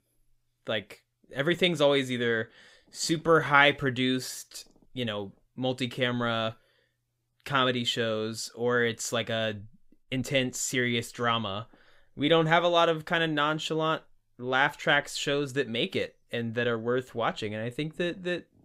like everything's always either super high produced, you know, multi camera comedy shows, or it's like a intense serious drama. We don't have a lot of kind of nonchalant laugh tracks shows that make it and that are worth watching and i think that,